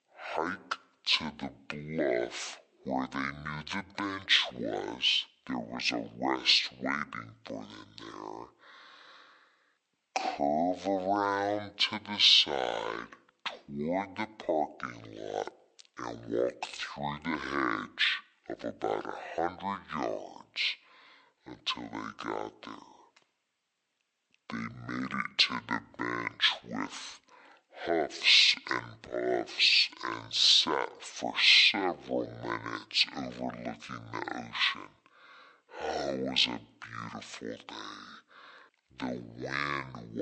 hike to the bluff where they knew the bench was, there was a rest waiting for them there, curve around to the side toward the parking lot. And walked through the hedge of about a hundred yards until they got there. They made it to the bench with huffs and puffs and sat for several minutes overlooking the ocean. Oh, it was a beautiful day. The wind,